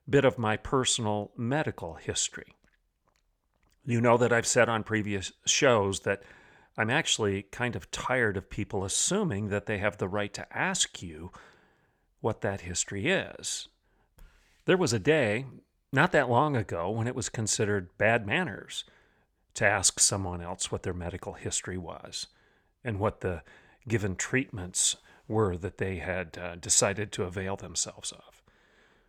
bit of my personal medical history. You know that I've said on previous shows that I'm actually kind of tired of people assuming that they have the right to ask you. What that history is. There was a day not that long ago when it was considered bad manners to ask someone else what their medical history was and what the given treatments were that they had uh, decided to avail themselves of,